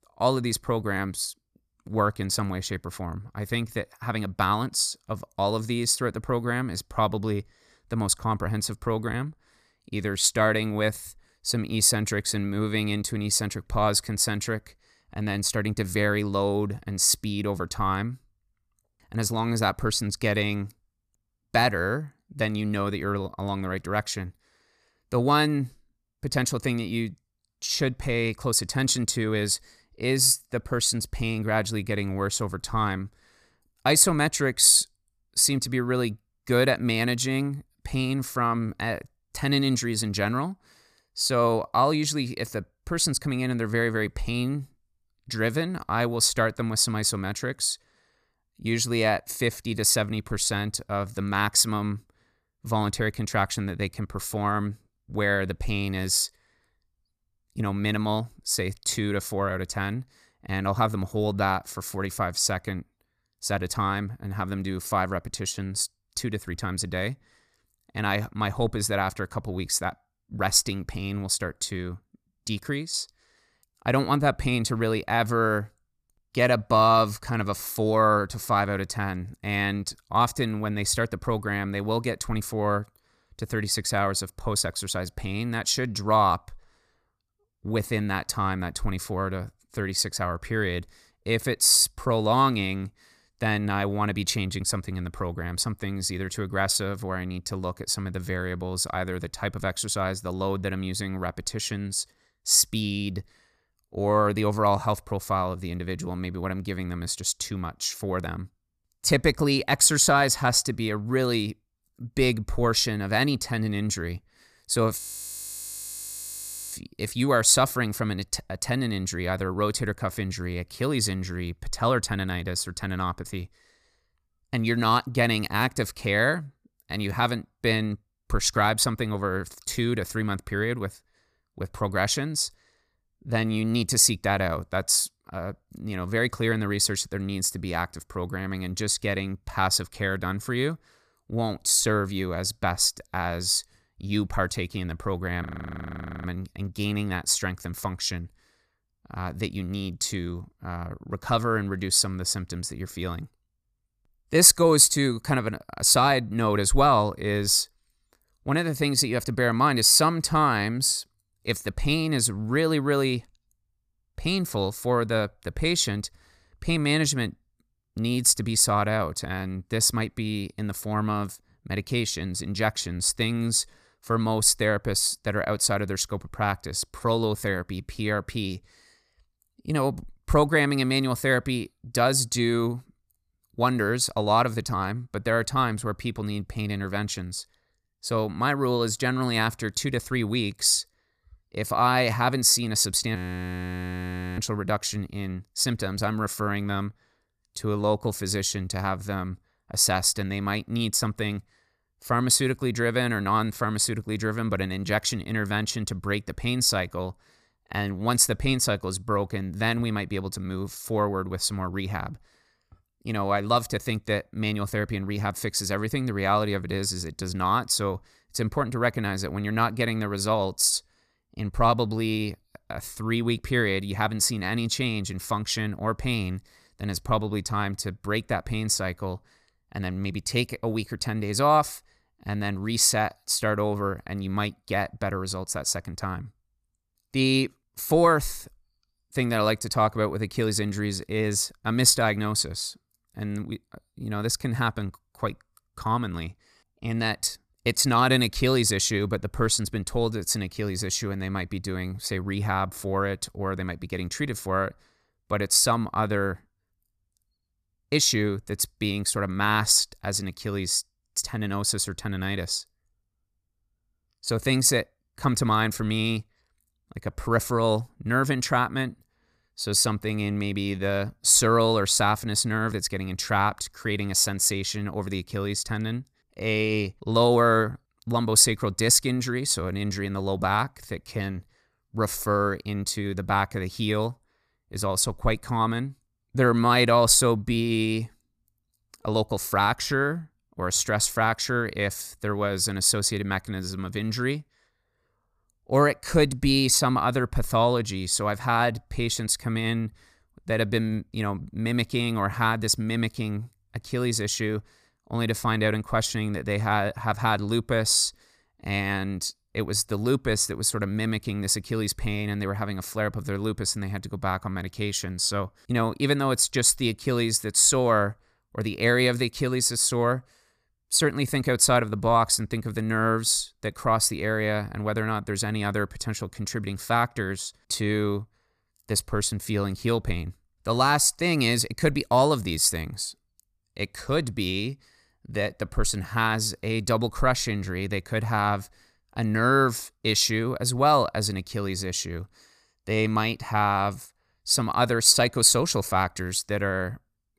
all of these programs. Work in some way, shape, or form. I think that having a balance of all of these throughout the program is probably the most comprehensive program. Either starting with some eccentrics and moving into an eccentric pause, concentric, and then starting to vary load and speed over time. And as long as that person's getting better, then you know that you're along the right direction. The one potential thing that you should pay close attention to is is the person's pain gradually getting worse over time. Isometrics seem to be really good at managing pain from tendon injuries in general. So, I'll usually if the person's coming in and they're very very pain driven, I will start them with some isometrics, usually at 50 to 70% of the maximum voluntary contraction that they can perform where the pain is you know minimal say 2 to 4 out of 10 and I'll have them hold that for 45 second set a time and have them do five repetitions two to three times a day and I my hope is that after a couple of weeks that resting pain will start to decrease I don't want that pain to really ever get above kind of a 4 to 5 out of 10 and often when they start the program they will get 24 to 36 hours of post exercise pain that should drop Within that time, that 24 to 36 hour period. If it's prolonging, then I want to be changing something in the program. Something's either too aggressive, or I need to look at some of the variables either the type of exercise, the load that I'm using, repetitions, speed, or the overall health profile of the individual. Maybe what I'm giving them is just too much for them. Typically, exercise has to be a really big portion of any tendon injury. So if if you are suffering from an a, t- a tendon injury, either a rotator cuff injury, Achilles injury, patellar tendonitis, or tendinopathy, and you're not getting active care, and you haven't been prescribed something over a two to three month period with with progressions, then you need to seek that out. That's uh, you know very clear in the research that there needs to be active programming, and just getting passive care done for you won't serve you as best as. You partaking in the program and, and gaining that strength and function uh, that you need to uh, recover and reduce some of the symptoms that you're feeling. This goes to kind of an, a side note as well is one of the things that you have to bear in mind is sometimes if the pain is really, really painful for the, the patient, pain management needs to be sought out. And this might be in the form of medications, injections, things. For most therapists that are outside of their scope of practice, prolotherapy, PRP. You know, programming and manual therapy does do wonders a lot of the time, but there are times where people need pain interventions. So, my rule is generally after two to three weeks, if I haven't seen a substantial reduction in symptoms, I'm referring them to a local physician to have them assessed, and they might need something pharmaceutically driven or non-pharmaceutically driven, but an injection intervention to break the pain cycle. And once the pain cycle is broken, then we might be able to move forward with some more rehab. You know, I love to think that manual therapy and rehab fixes everything. The reality of it is is it does not. So it's important to recognize that when you're not getting the results in probably a three-week period, you haven't seen any change in function or pain, then it's probably time to break that pain cycle and then maybe take a week or 10 days off and then reset start over and you might get better results that second time the fourth thing that i like to talk about with achilles injuries is a misdiagnosis and we you know this can happen quite commonly in that it's not an achilles issue but the person's been told it's an achilles issue and they might be doing say rehab for it or they might be getting treated for it but it's some other Issue that's being sort of masked as an Achilles tendinosis or tendinitis. So, things that come to mind for me like a peripheral nerve entrapment. So, something in maybe the sural or saphenous nerve that's getting entrapped, creating a sensation over the Achilles tendon. A lower lumbosacral disc injury. So, an injury in the low back that can refer into the back of the heel is also quite common. There might also be a local fracture or a stress fracture if there was an associated mechanism of injury, or it could be some other pathology. So I've had patients come in that have been, you know, mimicking or had this mimicking Achilles issue, only to find out in questioning that they ha- have had lupus and it was the lupus that was sort of mimicking this achilles pain and they were having a flare up of their lupus and they had to go back on medication so you know even though it's just the achilles that's sore or the area of the Achilles is sore certainly think outside of the box and think of the nerves that cross the area and whether or not there's any other potential contributing factors to this person feeling heel pain the last thing is it could be all of these things it could be that the person has a double crush injury they could have a nerve issue as well as an Achilles issue. they might have some other psychosocial factors that are,